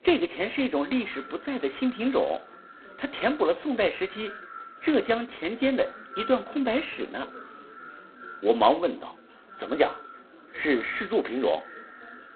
这个钱是一种历史不在的新品种，它填补了宋代时期浙江钱监的一段空白史呢。我忙问道：“怎么讲？是试铸品种